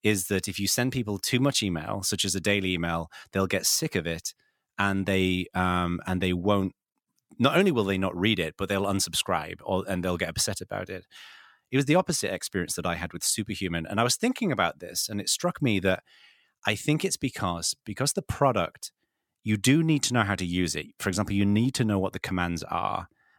is that if you send people too much email, such as a daily email, they'll get sick of it, and they um, and they won't. Not only will they not read it, but they'll unsubscribe, or and they'll get upset about it. It was the opposite experience that I had with Superhuman, and I was thinking about this, and it struck me that I think it's because because the product, you do need to know how to use it. For example, you need to know what the commands are,